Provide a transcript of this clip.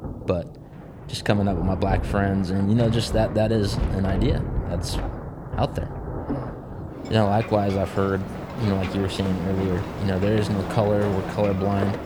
but just coming up with my black friends, and you know, mm. just that—that that is an idea that's out there. Mm. You know, likewise, I've heard, you know, like you were saying earlier, you know, there is no color; we're colorblind.